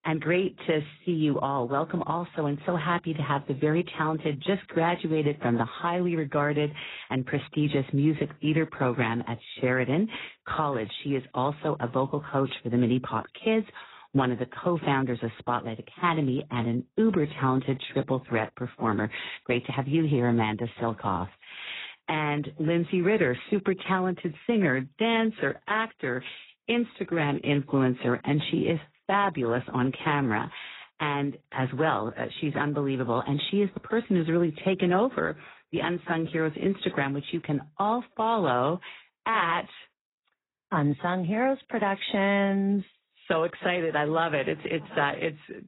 and great to see you all. Welcome also, and so happy to have the very talented just graduated from the highly regarded and prestigious music theater program at sheridan college she is also a vocal coach for the mini pop kids one of the co-founders of spotlight academy and an uber talented triple threat performer great to have you here amanda silkoff and lindsay ritter super talented singer dancer actor Instagram influencer, and she is fabulous on camera and as well. She's unbelievable, and she is the person who's really taken over the Unsung Heroes Instagram, which you can all follow at Unsung Heroes Productions. So excited! I love it. It's, it's, uh, it's